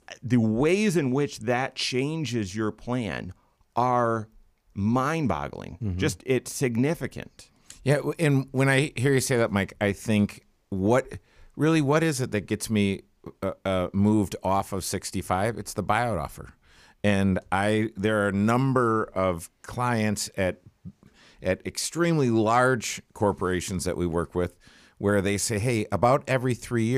the ways in which that changes your plan are mind boggling. Mm-hmm. Just it's significant. Yeah, and when I hear you say that, Mike, I think what really what is it that gets me uh, moved off of sixty five? It's the buyout offer. And I, there are a number of clients at, at extremely large corporations that we work with where they say, hey, about every three